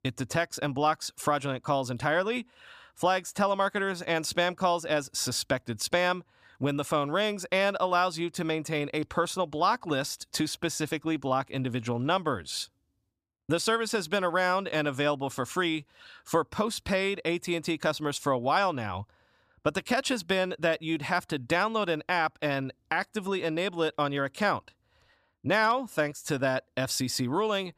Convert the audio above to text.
it detects and blocks fraudulent calls entirely, flags telemarketers and spam calls as suspected spam when the phone rings, and allows you to maintain a personal block list to specifically block individual numbers. The service has been around and available for free for postpaid AT&T customers for a while now but the catch has been that you'd have to download an app and actively enable it on your account now thanks to that fcc ruling